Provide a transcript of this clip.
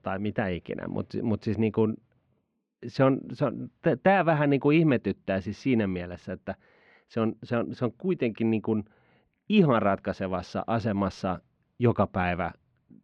tai mitä ikinä. Mutta mut siis niin se on, se on, tämä vähän niin kuin ihmetyttää siis siinä mielessä, että se on, se on, se on kuitenkin niin ihan ratkaisevassa asemassa joka päivä